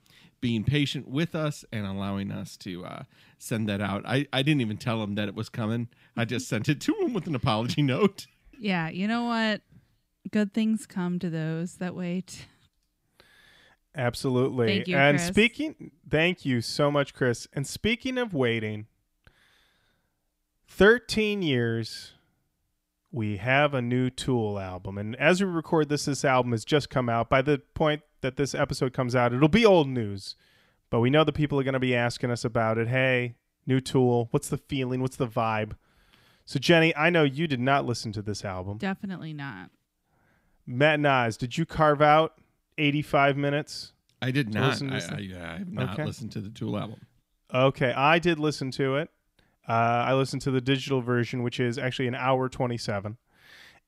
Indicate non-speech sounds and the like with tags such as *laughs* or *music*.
being patient with us and allowing us to uh, send that out. I, I didn't even tell him that it was coming, I just *laughs* sent it to him with an apology note. *laughs* yeah, you know what? Good things come to those that wait. Absolutely. You, and Chris. speaking thank you so much, Chris. And speaking of waiting, thirteen years we have a new tool album. And as we record this, this album has just come out. By the point that this episode comes out, it'll be old news. But we know the people are gonna be asking us about it. Hey, new tool. What's the feeling? What's the vibe? So Jenny, I know you did not listen to this album. Definitely not. Matt Naz, did you carve out? 85 minutes. I did not. To listen to I, I, I have not okay. listened to the two album. Okay, I did listen to it. Uh, I listened to the digital version, which is actually an hour 27.